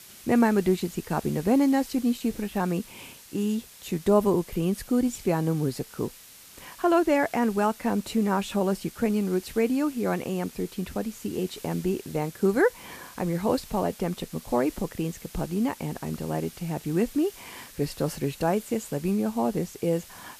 Ми маємо дуже цікаві новини на сьогоднішній програмі і чудову українську різдвяну музику. Hello there, and welcome to Nash Ukrainian Roots Radio here on AM 1320 CHMB Vancouver. I'm your host, Paulette Demchuk-McCory, Pokrinska Pavlina, and I'm delighted to have you with me. Christos This is